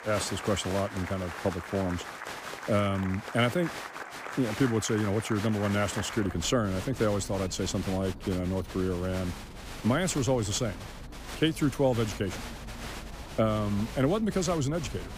asked this question a lot in kind of public forums, um, and I think you know, people would say, "You know, what's your number one national security concern?" And I think they always thought I'd say something like, you know, North Korea, Iran," and my answer was always the same: K through twelve education, um, and it wasn't because I was an educator.